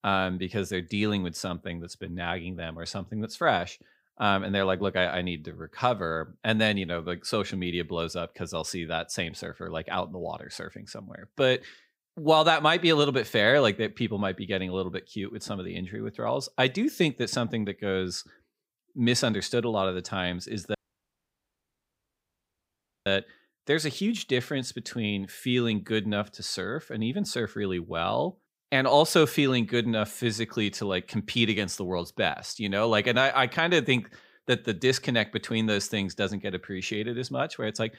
um, because they're dealing with something that's been nagging them or something that's fresh, um, and they're like, "Look, I, I need to recover." And then you know, like social media blows up because i will see that same surfer like out in the water surfing somewhere, but. While that might be a little bit fair, like that people might be getting a little bit cute with some of the injury withdrawals, I do think that something that goes misunderstood a lot of the times is that there's a huge difference between feeling good enough to surf and even surf really well and also feeling good enough physically to like compete against the world's best, you know? Like, and I, I kind of think. That the disconnect between those things doesn't get appreciated as much. Where it's like,